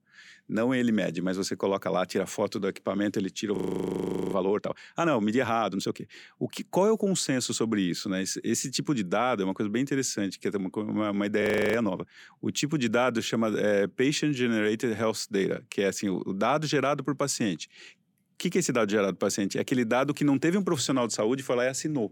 Não ele mede, mas você coloca lá, tira foto do equipamento, ele tira o valor tal. Ah, não, medi errado, não sei o quê. O que, qual é o consenso sobre isso, né? Esse, esse tipo de dado é uma coisa bem interessante, que é uma, uma ideia nova. O tipo de dado chama é, Patient Generated Health Data, que é assim, o, o dado gerado por paciente. O que, que é esse dado gerado por paciente? É aquele dado que não teve um profissional de saúde, foi lá e assinou.